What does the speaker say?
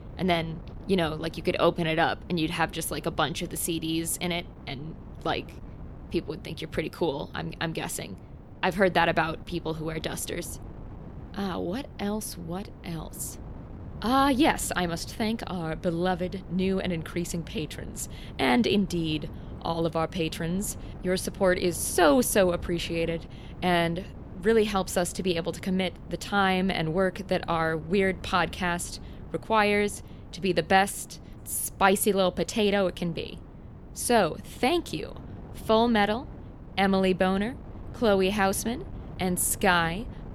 and then, you know, like, you could open it up and you'd have just like a bunch of the CDs in it, and like, people would think you're pretty cool, I'm, I'm guessing. I've heard that about people who wear dusters. Ah, uh, what else? What else? Ah, uh, yes, I must thank our beloved new and increasing patrons, and indeed all of our patrons. Your support is so, so appreciated and really helps us to be able to commit the time and work that our weird podcast requires to be the best spicy little potato it can be. So, thank you, Full Metal, Emily Boner. Chloe Houseman and Sky